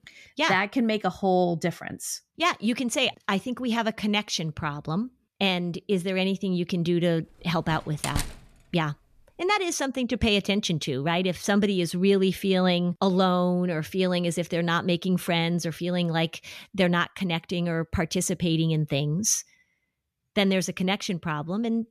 Yeah, that can make a whole difference. Yeah, you can say I think we have a connection problem and is there anything you can do to help out with that? Yeah. And that is something to pay attention to, right? If somebody is really feeling alone or feeling as if they're not making friends or feeling like they're not connecting or participating in things, then there's a connection problem and